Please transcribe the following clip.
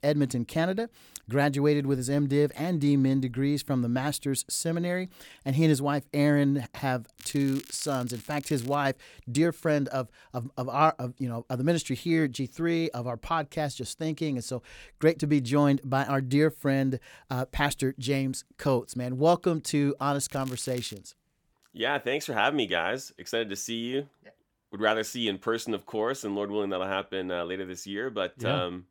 Edmonton, Canada. Graduated with his MDiv and DMin degrees from the Master's Seminary, and he and his wife Erin have two sons. In fact, his wife, dear friend of of of our of, you know of the ministry here, G three of our podcast, just thinking, and so great to be joined by our dear friend, uh, Pastor James Coates. Man, welcome to Honest Conversations. Yeah, thanks for having me, guys. Excited to see you. Would rather see you in person, of course, and Lord willing, that'll happen uh, later this year. But yeah. um,